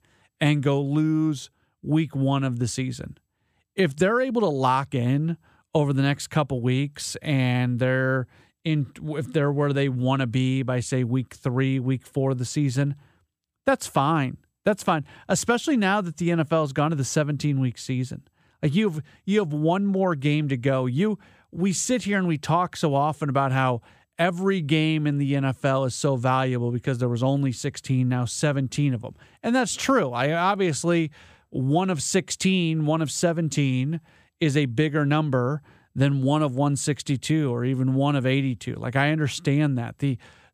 and go lose week one of the season. If they're able to lock in over the next couple weeks and they're. In, if they're where they want to be by, say, week three, week four of the season, that's fine. That's fine, especially now that the NFL has gone to the 17 week season. Like you've, you have one more game to go. You We sit here and we talk so often about how every game in the NFL is so valuable because there was only 16, now 17 of them. And that's true. I Obviously, one of 16, one of 17 is a bigger number. Than one of 162 or even one of 82. Like, I understand that the,